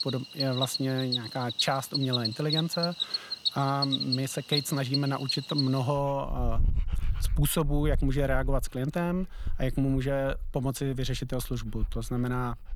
je vlastně nějaká část umělé inteligence. A my se Kate snažíme naučit mnoho uh, způsobů, jak může reagovat s klientem a jak mu může pomoci vyřešit jeho službu. To znamená,